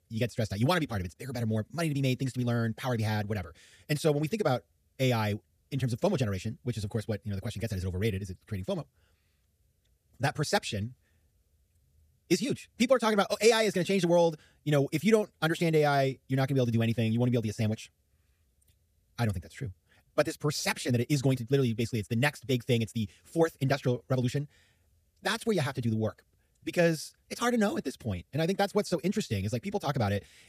you get stressed out. You want to be part of it. It's bigger, better, more money to be made, things to be learned, power to be had, whatever. And so, when we think about AI in terms of FOMO generation, which is, of course, what you know the question gets at: is it overrated? Is it creating FOMO? That perception is huge. People are talking about, oh, AI is going to change the world. You know, if you don't understand AI, you're not going to be able to do anything. You won't even be able to eat a sandwich. I don't think that's true. But this perception that it is going to literally, basically, it's the next big thing, it's the fourth industrial revolution. That's where you have to do the work because it's hard to know at this point. And I think that's what's so interesting is like people talk about it